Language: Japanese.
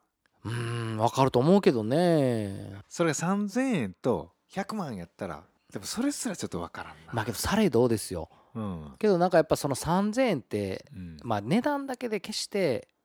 うん分かると思うけどねそれ3,000円と100万やったらでもそれすらちょっと分からんいんけどなんかやっぱその3,000円ってまあ値段だけで決して